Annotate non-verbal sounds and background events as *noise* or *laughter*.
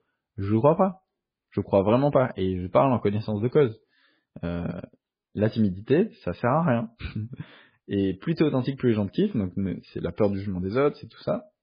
je ne crois pas. Je ne crois vraiment pas et je parle en connaissance de cause. Euh, la timidité, ça sert à rien. *laughs* et plus es authentique, plus les gens te kiffent. Donc c'est la peur du jugement des autres, c'est tout ça.